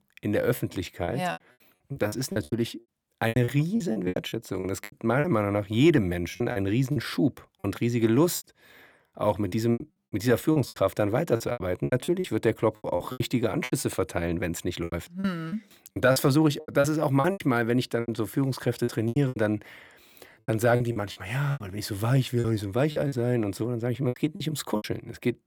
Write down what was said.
in der Öffentlichkeit ja. und das ist natürlich eine Riesenwertschätzung und das gibt meiner Meinung nach jedem Menschen einen Riesenschub und riesige Lust auch mit diesem mit dieser Führungskraft dann weiterzuarbeiten, natürlich wird der Kloppo auch richtige Anschüsse verteilen, wenn es nicht läuft. Und mhm. das versuche ich, das ist auch manchmal, wenn ich dann so Führungskräfte trainiere, dann, dann sagen die manchmal, ja, aber bin ich so weich, will ich so ein Weichei sein und so. Dann sage ich immer, es geht nicht ums Kuscheln, es geht